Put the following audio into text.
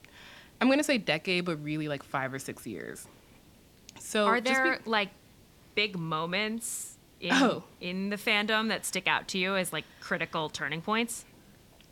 I'm gonna say decade, but really like five or six years. So, are there be- like big moments in, oh. in the fandom that stick out to you as like critical turning points?